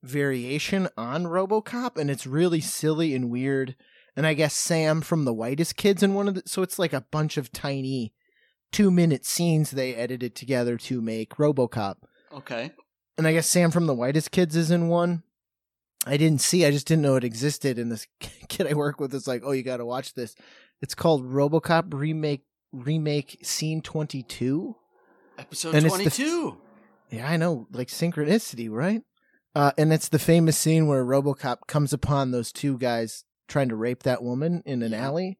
variation on RoboCop. And it's really silly and weird. And I guess Sam from the whitest kids in one of the. So it's like a bunch of tiny two minute scenes they edited together to make RoboCop. OK. And I guess Sam from the Whitest Kids is in one. I didn't see. I just didn't know it existed. And this kid I work with is like, oh, you got to watch this. It's called Robocop Remake remake Scene 22. Episode and it's 22. The, yeah, I know. Like synchronicity, right? Uh, and it's the famous scene where Robocop comes upon those two guys trying to rape that woman in an yeah. alley.